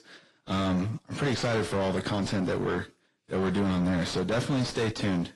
Um, I'm pretty excited for all the content that we're that we're doing on there. So definitely stay tuned